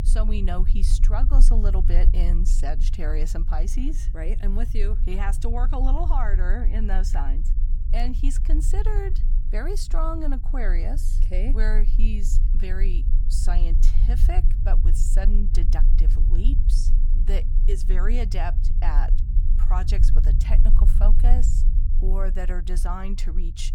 so we know he struggles a little bit in sagittarius and pisces right i'm with you he has to work a little harder in those signs and he's considered very strong in aquarius okay. where he's very scientific but with sudden deductive leaps that is very adept at projects with a technical focus or that are designed to reach